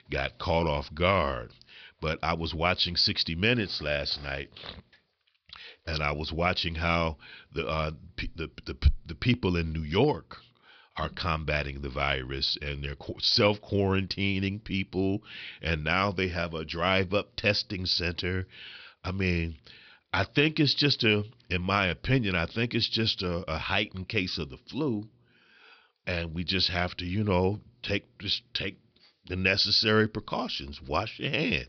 got caught off guard. But I was watching 60 Minutes last night and I was watching how the, uh, p- the, the, the people in New York are combating the virus and they're self quarantining people. And now they have a drive up testing center. I mean, I think it's just a, in my opinion, I think it's just a, a heightened case of the flu. And we just have to, you know, take just take the necessary precautions. Wash your